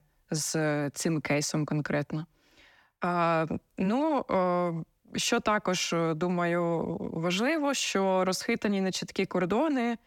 з цим кейсом, конкретно. Ну, що також, думаю, важливо, що розхитані нечіткі кордони